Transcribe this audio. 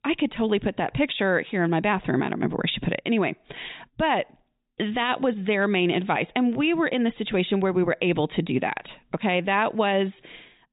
I could totally put that picture here in my bathroom. I don't remember where she put it. Anyway. But that was their main advice. And we were in the situation where we were able to do that. Okay. That was